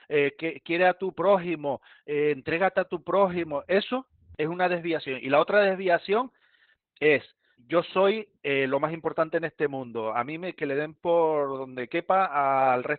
eh, que, quiere a tu prójimo, eh, entrégate a tu prójimo, eso es una desviación. Y la otra desviación es, yo soy eh, lo más importante en este mundo, a mí me que le den por donde quepa al